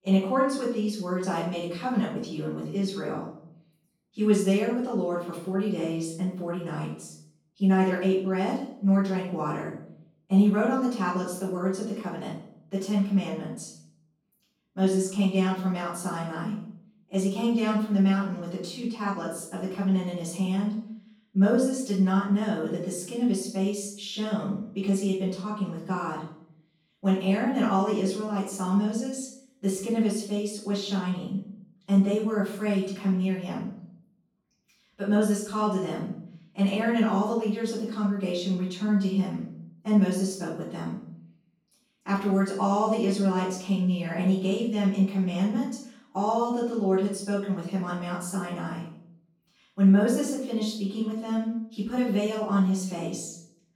In accordance with these words, I have made a covenant with you and with Israel. He was there with the Lord for forty days and forty nights. He neither ate bread nor drank water, and he wrote on the tablets the words of the covenant, the Ten Commandments. Moses came down from Mount Sinai. As he came down from the mountain with the two tablets of the covenant in his hand, Moses did not know that the skin of his face shone because he had been talking with God. When Aaron and all the Israelites saw Moses, the skin of his face was shining, and they were afraid to come near him. But Moses called to them, and Aaron and all the leaders of the congregation returned to him, and Moses spoke with them. Afterwards, all the Israelites came near, and he gave them in commandment all that the Lord had spoken with him on Mount Sinai. When Moses had finished speaking with them, he put a veil on his face.